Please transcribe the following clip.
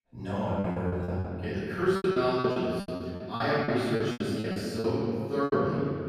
No, I've never heard of that. Okay. The curse of knowledge is I have researched this guest so thoroughly